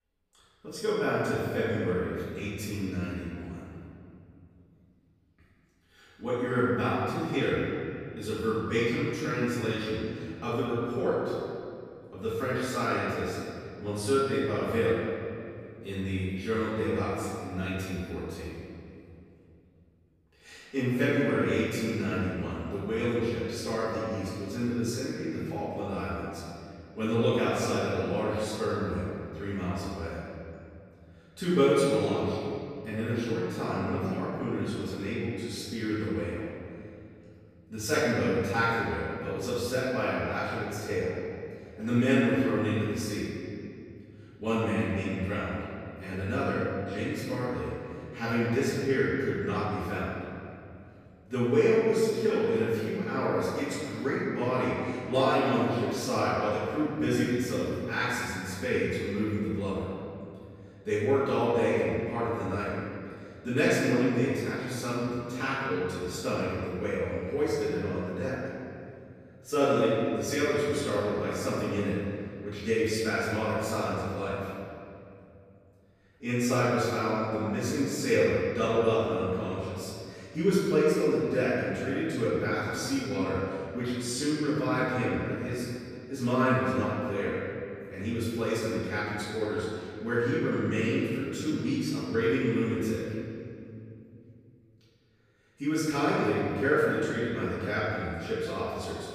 Let's go back to February of 1891. What you're about to hear is a verbatim translation of the report of the French scientist Monsieur de Paville in the Journal des Bats in 1914. In February 1891, the whaling ship Star of the East was in the vicinity of the Falkland Islands when the lookout sighted a large sperm whale three miles away. Two boats were launched and in a short time one of the harpooners was enabled to spear the whale. The second boat attacked the whale, but was upset by a lash of its tail, and the men were thrown into the sea, one man being drowned, and another, James Bartley, having disappeared, could not be found. The whale was killed in a few hours, its great body lying on the ship's side, while the crew busied itself with axes and spades removing the blubber. They worked all day and part of the night. The next morning they attached some of the tackle to the stomach of the whale and hoisted it on the deck. Suddenly, the sailors were startled by something in it, which gave spasmodic signs of life. Inside was found the missing sailor doubled up and unconscious. He was placed on the deck and treated to a bath of seawater, which soon revived him, but his his mind was not clear. And he was placed in the captain's quarters, where he remained for two weeks a raving lunatic. He was kindly and carefully treated by the captain and the ship's officers,